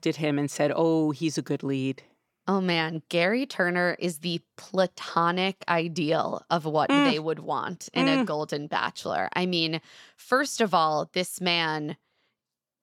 at him and said, oh, he's a good lead. Oh man, Gary Turner is the platonic ideal of what mm. they would want in mm. a Golden Bachelor. I mean, first of all, this man